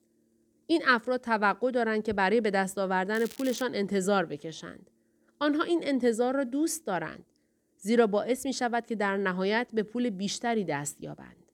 این افراد توقع دارند که برای به دست آوردن پولشان انتظار بکشند. آنها این انتظار را دوست دارند. زیرا باعث می شود که در نهایت به پول بیشتری دست یابند.